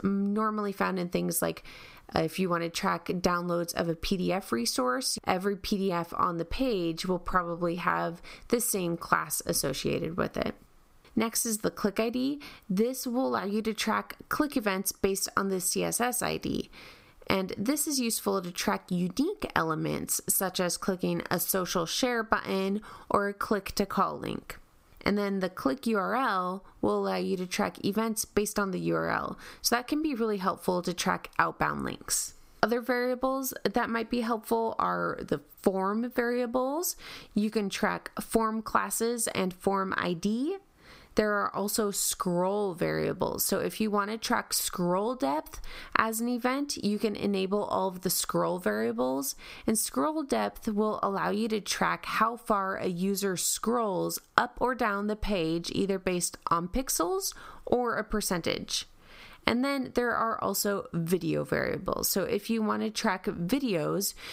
normally found in things like. If you want to track downloads of a PDF resource, every PDF on the page will probably have the same class associated with it. Next is the click ID. This will allow you to track click events based on the CSS ID. And this is useful to track unique elements such as clicking a social share button or a click to call link. And then the click URL will allow you to track events based on the URL. So that can be really helpful to track outbound links. Other variables that might be helpful are the form variables. You can track form classes and form ID. There are also scroll variables. So if you want to track scroll depth as an event, you can enable all of the scroll variables, and scroll depth will allow you to track how far a user scrolls up or down the page, either based on pixels or a percentage. And then there are also video variables. So if you want to track videos,